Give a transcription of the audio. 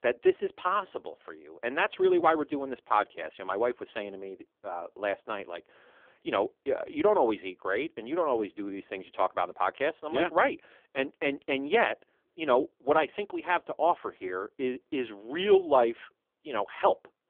that this is possible for you. And that's really why we're doing this podcast. You know, my wife was saying to me uh, last night, like, you know,, you don't always eat great and you don't always do these things you talk about in the podcast. and I'm yeah. like right. and and and yet, you know, what I think we have to offer here is is real life, you know, help